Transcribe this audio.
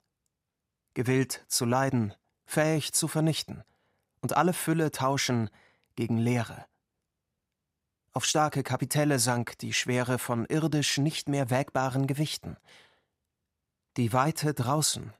gewillt zu leiden, fähig zu vernichten und alle Fülle tauschen gegen Leere. Auf starke Kapitelle sank die Schwere von irdisch nicht mehr wägbaren Gewichten. Die Weite draußen